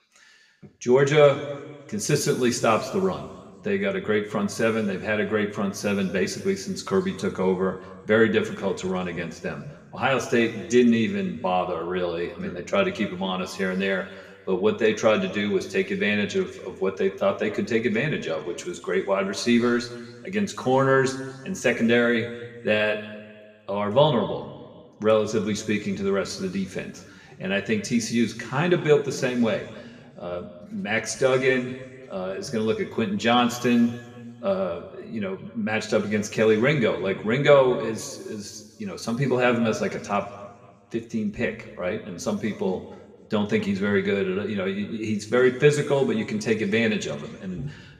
Georgia consistently stops the run. They got a great front 7. They've had a great front 7 basically since Kirby took over. Very difficult to run against them. Ohio State didn't even bother really. I mean, right. they tried to keep them honest here and there, but what they tried to do was take advantage of of what they thought they could take advantage of, which was great wide receivers. Against corners and secondary that are vulnerable, relatively speaking, to the rest of the defense, and I think TCU's kind of built the same way. Uh, Max Duggan uh, is going to look at Quentin Johnston. Uh, you know, matched up against Kelly Ringo. Like Ringo is is you know, some people have him as like a top fifteen pick, right? And some people don't think he's very good. at, You know, he's very physical, but you can take advantage of him and